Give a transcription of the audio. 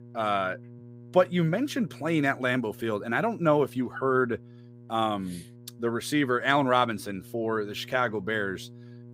but you mentioned playing at Lambeau Field, and I don't know if you heard um, the receiver Allen Robinson for the Chicago Bears. Uh,